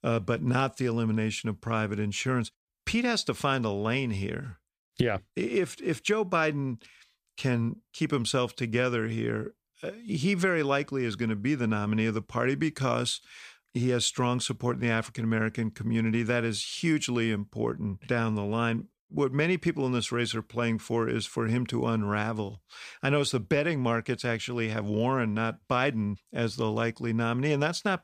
but not the elimination of private insurance. Pete has to find a lane here yeah if if Joe Biden can keep himself together here, uh, he very likely is going to be the nominee of the party because he has strong support in the African-American community. That is hugely important down the line. What many people in this race are playing for is for him to unravel. I know the betting markets actually have Warren, not Biden as the likely nominee. and that's not